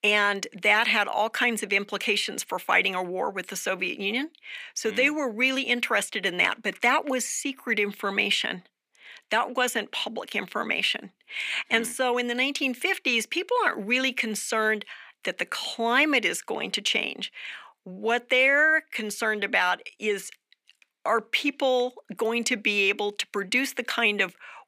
and that had all kinds of implications for fighting a war with the Soviet Union. So mm-hmm. they were really interested in that, but that was secret information. That wasn't public information. Mm-hmm. And so in the 1950s, people aren't really concerned that the climate is going to change. What they're concerned about is are people going to be able to produce the kind of